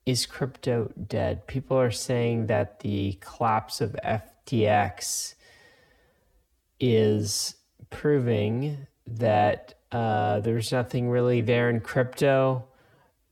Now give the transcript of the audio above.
is crypto dead people are saying that the collapse of ftx is proving that uh, there's nothing really there in crypto